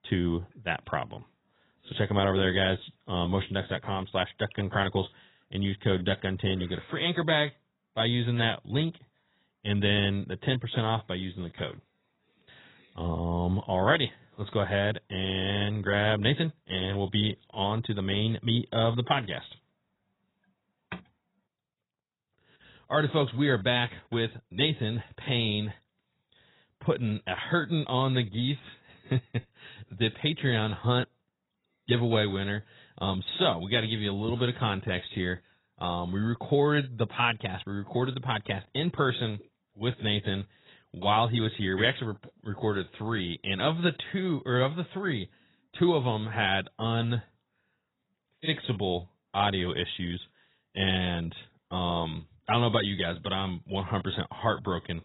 to that problem. So check them out over there, guys. slash uh, Duck Gun Chronicles and use code duckgun 10. You'll get a free anchor bag by using that link. And then the 10% off by using the code. Um, all righty, let's go ahead and grab Nathan and we'll be on to the main meat of the podcast. All right, folks, we are back with Nathan Payne putting a hurting on the geese, the Patreon hunt giveaway winner. Um, so we got to give you a little bit of context here. Um, we recorded the podcast, we recorded the podcast in person. With Nathan, while he was here, we actually re- recorded three. And of the two, or of the three, two of them had unfixable audio issues. And um, I don't know about you guys, but I'm one hundred percent heartbroken